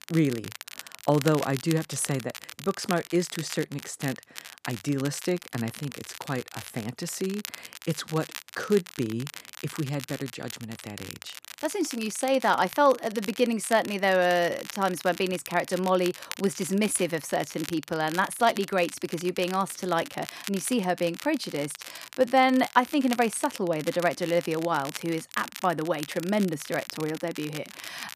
really. Although I do have to say that Booksmart is to a certain extent idealistic and I think it's quite a fantasy. It's what could be if we had better judgment at that age. That's interesting you say that. I felt at the beginning, certainly, there were times when Beanie's character Molly was dismissive of certain people, and that's slightly great because you're being asked to like her and you see her being prejudiced. But then I think, in a very subtle way, the director Olivia Wilde, who is at, by the way, tremendous directorial debut here, um, she,